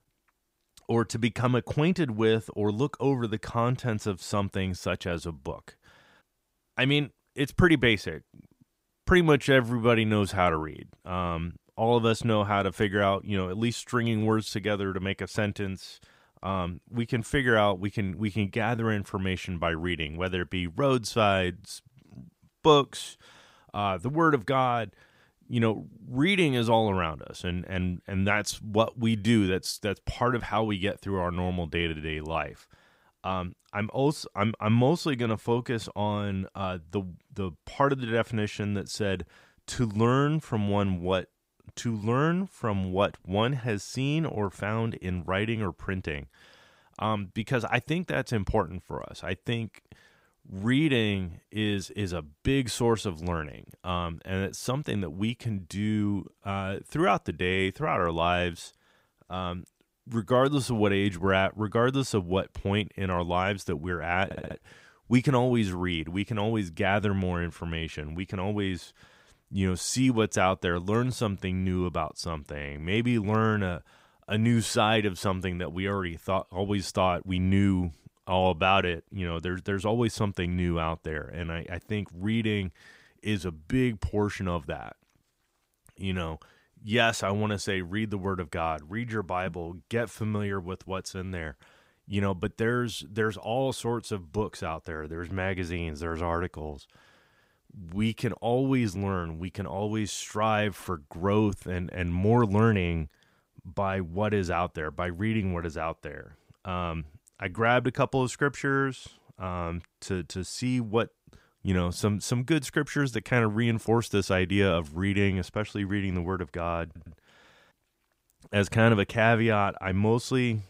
or to become acquainted with or look over the contents of something such as a book. I mean, it's pretty basic. Pretty much everybody knows how to read, um, all of us know how to figure out, you know, at least stringing words together to make a sentence. Um, we can figure out we can we can gather information by reading whether it be roadsides books uh, the Word of God you know reading is all around us and and and that's what we do that's that's part of how we get through our normal day to day life um, I'm also I'm, I'm mostly going to focus on uh, the the part of the definition that said to learn from one what to learn from what one has seen or found in writing or printing, um, because I think that's important for us. I think reading is is a big source of learning, um, and it's something that we can do uh, throughout the day, throughout our lives, um, regardless of what age we're at, regardless of what point in our lives that we're at. We can always read. We can always gather more information. We can always. You know, see what's out there, learn something new about something, maybe learn a a new side of something that we already thought always thought we knew all about it. You know, there's there's always something new out there. And I, I think reading is a big portion of that. You know, yes, I wanna say read the word of God, read your Bible, get familiar with what's in there, you know, but there's there's all sorts of books out there. There's magazines, there's articles. We can always learn. We can always strive for growth and, and more learning by what is out there, by reading what is out there. Um, I grabbed a couple of scriptures um, to to see what you know some some good scriptures that kind of reinforce this idea of reading, especially reading the Word of God. As kind of a caveat, I mostly